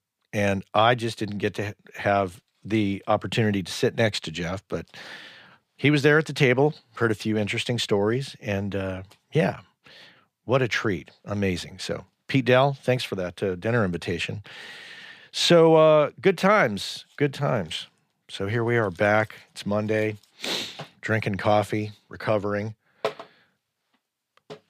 And I just didn't get to ha- have the opportunity to sit next to Jeff. But he was there at the table, heard a few interesting stories. And uh, yeah, what a treat. Amazing. So, Pete Dell, thanks for that uh, dinner invitation. So, uh, good times. Good times. So, here we are back. It's Monday, drinking coffee, recovering.